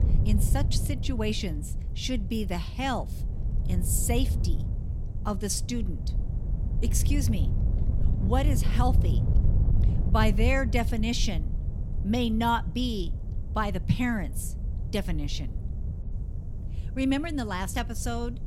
in such situations should be the health and safety of the student excuse me what is healthy by their definition may not be by the parents definition remember in the last episode